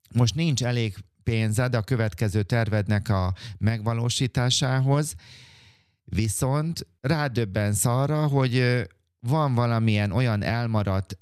Most nincs elég pénzed a következő tervednek a megvalósításához, viszont rádöbbensz arra, hogy van valamilyen olyan elmaradt